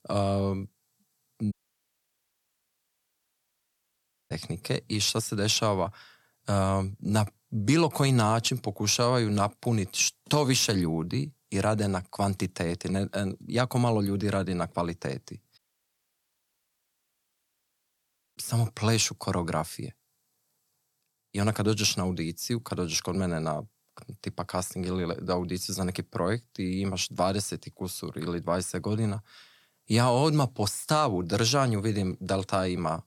tehnike i što se dešava na bilo koji način pokušavaju napuniti što više ljudi i rade na kvantiteti jako malo ljudi radi na kvaliteti samo plešu koreografije i onda kad dođeš na audiciju kad dođeš kod mene na tipa casting ili audiciju za neki projekt i imaš 20. kusur ili 20. godina ja odmah po stavu držanju vidim da li taj ima